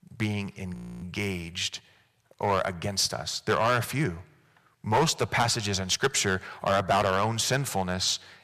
being engaged or against us. There are a few. Most of the passages in Scripture are about our own sinfulness